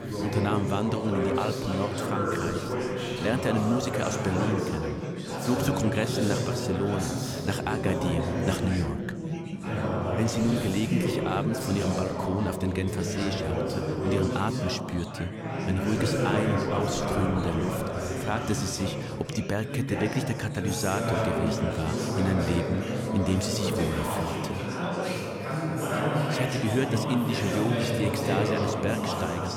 unternahm Wanderungen in die Alpen Nordfrankreichs, lernte einen Musiker aus Berlin kennen, flog zu Kongressen nach Barcelona, nach Agadir, nach New York. Wenn sie nun gelegentlich abends von ihrem Balkon auf den Genfer See schaute und ihren Atem spürte, ein ruhiges Ein- und Ausströmen der Luft, fragte sie sich, ob die Bergkette wirklich der Katalysator gewesen war in ein Leben, in dem sie sich wohler fühlte. Sie hatte gehört, dass indische Yogis die Ekstase eines Bergsteigers